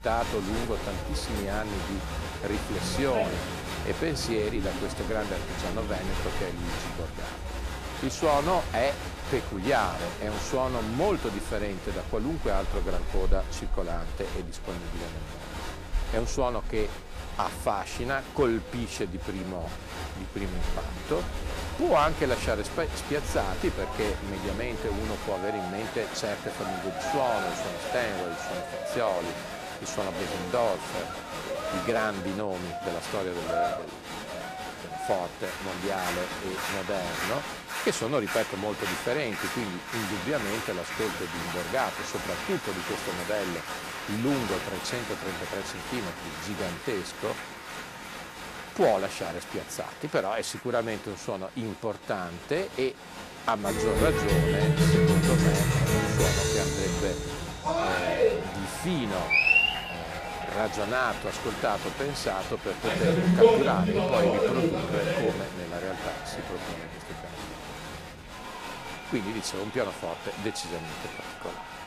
lungo tantissimi anni di riflessioni e pensieri da questo grande artigiano veneto che è Luigi Borgato. Il suono è peculiare, è un suono molto differente da qualunque altro gran coda circolante e disponibile nel mondo. È un suono che affascina, colpisce di primo, di primo impatto. Può anche lasciare spiazzati perché mediamente uno può avere in mente certe famiglie di suono, il suono Stenway, il suono Fazzioli, il suono Besendorfer, i grandi nomi della storia del, del, del pianoforte mondiale e moderno, che sono, ripeto, molto differenti, quindi indubbiamente l'ascolto di un borgato, soprattutto di questo modello lungo 333 cm, gigantesco, può lasciare spiazzati, però è sicuramente un suono importante e a maggior ragione, secondo me, è un suono che andrebbe eh, di fino eh, ragionato, ascoltato, pensato per poterlo catturare e poi riprodurre come nella realtà si propone questo pianoforte. Quindi dicevo, un pianoforte decisamente particolare.